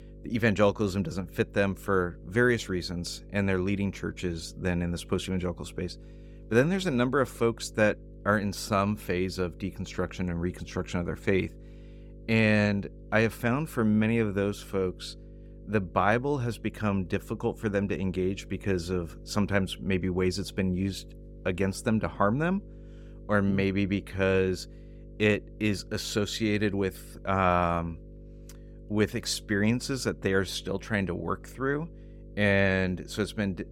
the evangelicalism doesn't fit them for various reasons, and they're leading churches then in this post-evangelical space. But then there's a number of folks that are in some phase of deconstruction and reconstruction of their faith, and I have found for many of those folks, the Bible has become difficult for them to engage because of sometimes maybe ways it's been used against them to harm them, or maybe because it is associated with, um, with experiences that they are still trying to work through, and so it's been